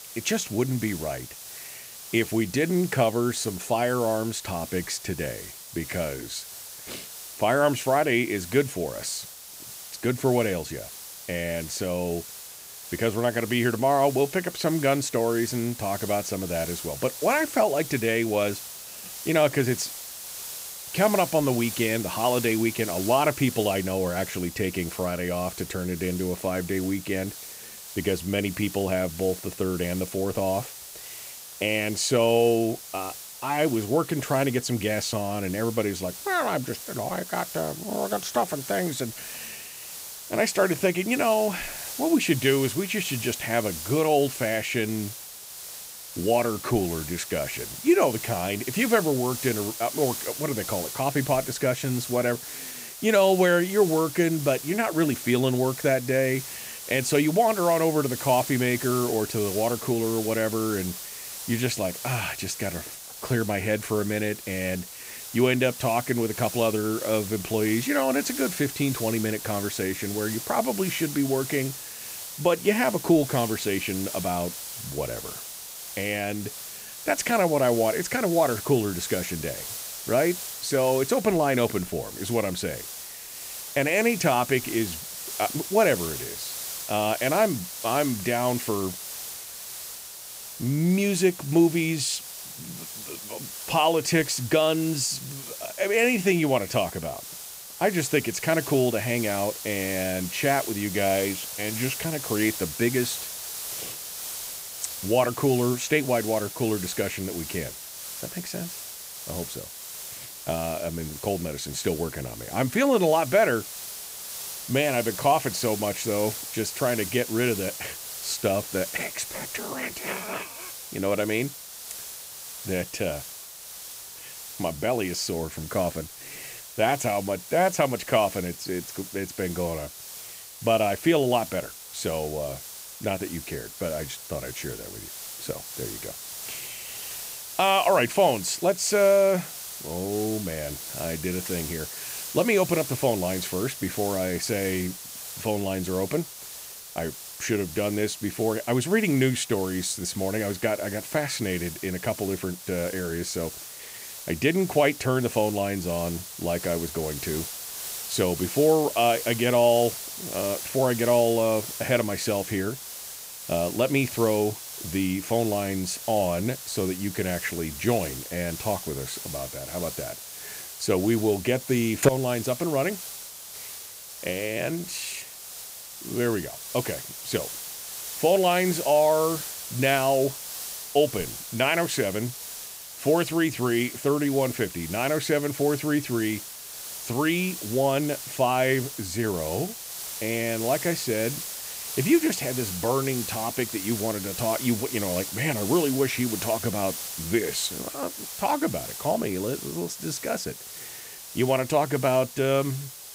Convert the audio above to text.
It just wouldn't be right if we didn't cover some firearms topics today because Firearms Friday is good for us. It's good for what ails you. And so, because we're not going to be here tomorrow, we'll pick up some gun stories and talk about some of that as well. But what I felt like today was, you know, because it's coming up on the weekend, the holiday weekend, a lot of people I know are actually taking Friday off to turn it into a five day weekend because many people have both the third and the fourth off and so uh, i was working trying to get some gas on and everybody's like well i'm just you know i got, uh, I got stuff and things and, and i started thinking you know what we should do is we should just have a good old-fashioned water cooler discussion. You know the kind. If you've ever worked in a or what do they call it? coffee pot discussions, whatever. You know, where you're working but you're not really feeling work that day. And so you wander on over to the coffee maker or to the water cooler or whatever and you're just like, "Ah, oh, just gotta f- clear my head for a minute." And you end up talking with a couple other of employees, you know, and it's a good 15-20 minute conversation where you probably should be working, but you have a cool conversation about whatever. And that's kind of what I want. It's kind of water cooler discussion day, right? So it's open line, open form, is what I'm saying. And any topic is whatever it is. Uh, and I'm I'm down for music, movies, politics, guns, anything you want to talk about. I just think it's kind of cool to hang out and chat with you guys and just kind of create the biggest. Water cooler statewide water cooler discussion that we can. Does that make sense? I hope so. Uh, I mean, the cold medicine's still working on me. I'm feeling a lot better. Man, I've been coughing so much though. Just trying to get rid of that stuff, the expectorant. You know what I mean? That uh, my belly is sore from coughing. That's how much. That's how much coughing it's it's it's been going on. But I feel a lot better. So. Uh, not that you cared, but I just thought I'd share that with you. So there you go. Uh, all right, phones. Let's. Uh, oh man, I did a thing here. Let me open up the phone lines first before I say phone lines are open. I should have done this before. I was reading news stories this morning. I was got. I got fascinated in a couple different uh, areas, so I didn't quite turn the phone lines on like I was going to. So before I, I get all uh, before I get all uh, ahead of myself here. Uh, let me throw the phone lines on so that you can actually join and talk with us about that. How about that? So we will get the phone lines up and running. And there we go. Okay. So phone lines are now open 907 433 3150. 907 433 3150. And like I said, if you just had this burning topic that you wanted to talk, you you know, like, man, I really wish he would talk about this. Well, talk about it. Call me. Let's, let's discuss it. You want to talk about, um,